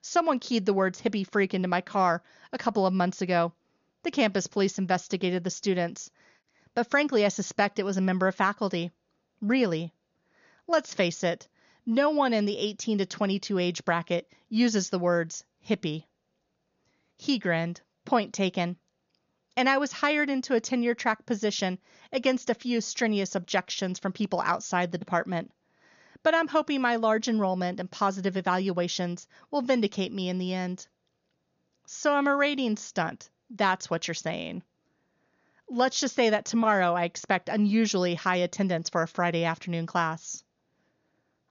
Someone keyed the words hippie freak into my car a couple of months ago. The campus police investigated the students. But frankly I suspect it was a member of faculty. Really? Let's face it. No one in the 18 to 22 age bracket uses the words hippie. He grinned, point taken. And I was hired into a tenure track position against a few strenuous objections from people outside the department. But I'm hoping my large enrollment and positive evaluations will vindicate me in the end. So I'm a rating stunt, that's what you're saying. Let's just say that tomorrow I expect unusually high attendance for a Friday afternoon class